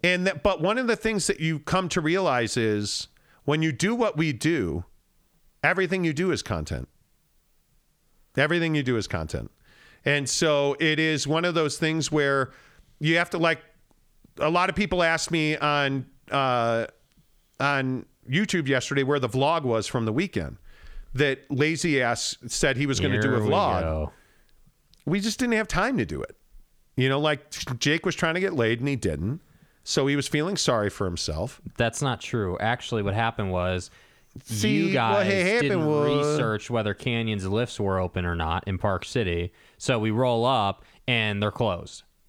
And that, but one of the things that you come to realize is when you do what we do, everything you do is content. Everything you do is content, and so it is one of those things where you have to like. A lot of people asked me on uh, on YouTube yesterday where the vlog was from the weekend. That lazy ass said he was going to do a vlog. We go we just didn't have time to do it. You know, like Jake was trying to get laid and he didn't. So he was feeling sorry for himself. That's not true. Actually what happened was See, you guys did was... research whether Canyon's lifts were open or not in Park City. So we roll up and they're closed.